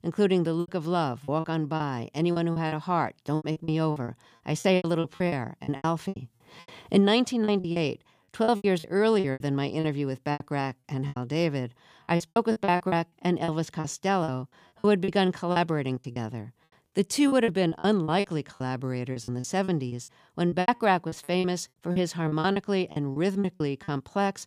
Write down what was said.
including The Look of Love, Walk On By, Anyone Who Had a Heart, Don't Make Me Over, I Say a Little Prayer, and Alfie. In 1998, 12 years earlier than my interview with Bachrach and Hal David, I spoke with Bachrach and Elvis Costello, who had begun collaborating together. The two would have been unlikely collaborators in the 70s, when Backrack was famous for his harmonically and rhythmically complex,